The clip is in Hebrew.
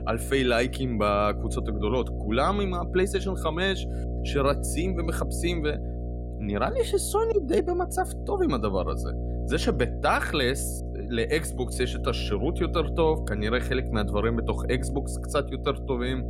לייקים בקבוצות הגדולות כולם עם הפלייסיישן 5 שרצים ומחפשים ונראה לי שסוני די במצב טוב עם הדבר הזה זה שבתכלס לאקסבוקס יש את השירות יותר טוב כנראה חלק מהדברים בתוך אקסבוקס קצת יותר טובים